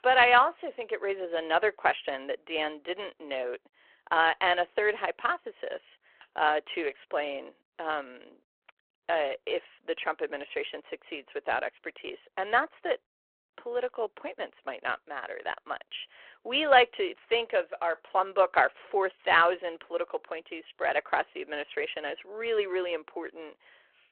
But I also think it raises another question that Dan didn't note uh, and a third hypothesis uh, to explain um, uh, if the Trump administration succeeds with expertise. And that's that. Political appointments might not matter that much. We like to think of our plum book, our 4,000 political appointees spread across the administration, as really, really important.